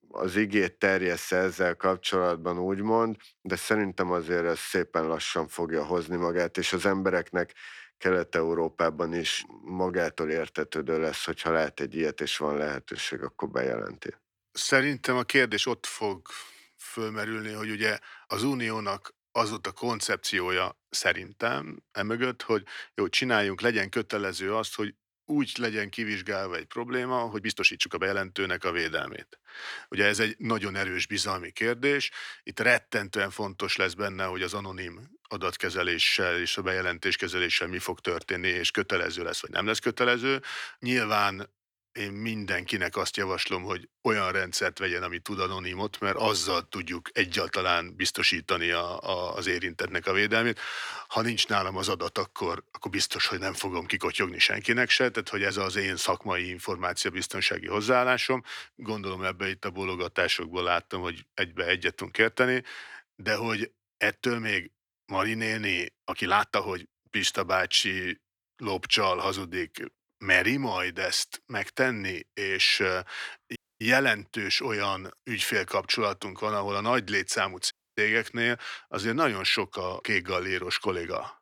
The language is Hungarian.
az igét terjessze ezzel kapcsolatban, úgymond, de szerintem azért ez szépen lassan fogja hozni magát, és az embereknek Kelet-Európában is magától értetődő lesz, hogyha lát egy ilyet, és van lehetőség, akkor bejelenti. Szerintem a kérdés ott fog fölmerülni, hogy ugye az Uniónak az ott a koncepciója szerintem emögött, hogy jó, csináljunk, legyen kötelező azt, hogy úgy legyen kivizsgálva egy probléma, hogy biztosítsuk a bejelentőnek a védelmét. Ugye ez egy nagyon erős bizalmi kérdés. Itt rettentően fontos lesz benne, hogy az anonim adatkezeléssel és a bejelentéskezeléssel mi fog történni, és kötelező lesz, vagy nem lesz kötelező. Nyilván én mindenkinek azt javaslom, hogy olyan rendszert vegyen, ami tud anonimot, mert azzal tudjuk egyáltalán biztosítani a, a, az érintetnek a védelmét. Ha nincs nálam az adat, akkor, akkor biztos, hogy nem fogom kikotyogni senkinek se. Tehát, hogy ez az én szakmai információ biztonsági hozzáállásom. Gondolom ebbe itt a bólogatásokból látom, hogy egybe egyet tudunk érteni. De hogy ettől még Marinéni, aki látta, hogy pistabácsi lopcsal hazudik meri majd ezt megtenni, és jelentős olyan ügyfélkapcsolatunk van, ahol a nagy létszámú cégeknél azért nagyon sok a kéggalléros kolléga